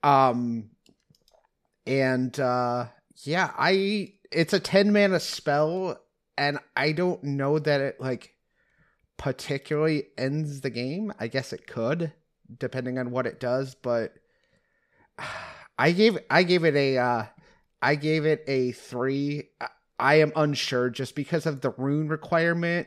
Um, and uh, yeah, I it's a ten mana spell, and I don't know that it like particularly ends the game? I guess it could depending on what it does, but I gave I gave it a uh I gave it a 3. I am unsure just because of the rune requirement